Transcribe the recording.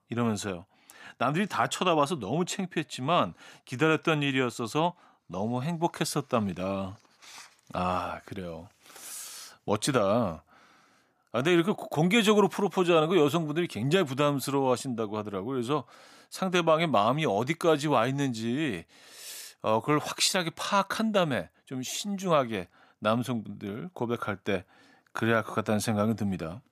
이러면서요. 남들이 다 쳐다봐서 너무 창피했지만 기다렸던 일이었어서 너무 행복했었답니다. 아, 그래요. 멋지다. 아, 근데 이렇게 공개적으로 프로포즈 하는 거 여성분들이 굉장히 부담스러워 하신다고 하더라고요. 그래서 상대방의 마음이 어디까지 와 있는지, 어, 그걸 확실하게 파악한 다음에 좀 신중하게 남성분들 고백할 때 그래야 할것 같다는 생각이 듭니다.